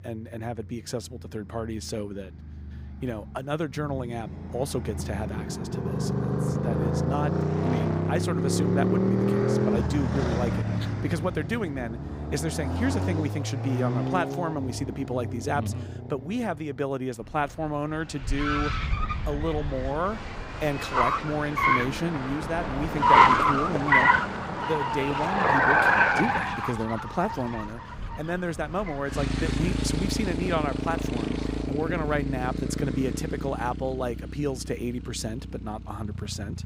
and, and have it be accessible to third parties so that you know another journaling app also gets to have access to this and that's that is not i mean i sort of assume that wouldn't be the case but i do really like it because what they're doing then is they're saying here's a thing we think should be on our platform and we see that people like these apps mm-hmm. but we have the ability as the platform owner to do a little more and collect more information and use that and we think that would be cool and you know the day one people can't do that because they're not the platform owner. And then there's that moment where it's like that we so we've seen a need on our platform, and we're going to write an app that's going to be a typical Apple like appeals to 80%, but not